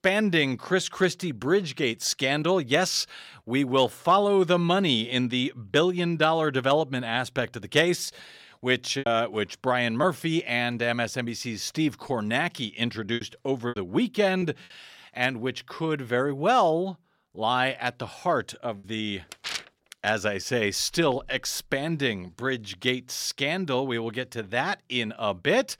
Chris Christie Bridgegate scandal. Yes, we will follow the money in the billion dollar development aspect of the case, which uh, which Brian Murphy and MSNBC's Steve Kornacki introduced over the weekend. And which could very well lie at the heart of the, as I say, still expanding Bridgegate scandal. We will get to that in a bit. Uh,